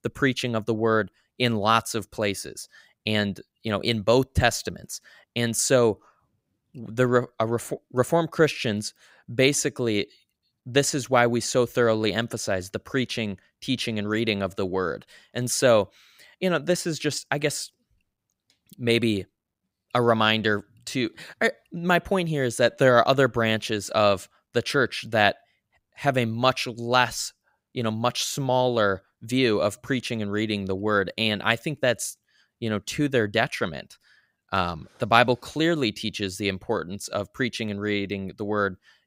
the preaching of the word in lots of places and, you know, in both testaments. And so the Re- a Refor- Reformed Christians basically, this is why we so thoroughly emphasize the preaching, teaching, and reading of the word. And so, you know, this is just, I guess, maybe a reminder to uh, my point here is that there are other branches of the church that have a much less, you know, much smaller view of preaching and reading the word. And I think that's, you know, to their detriment. Um, the bible clearly teaches the importance of preaching and reading the word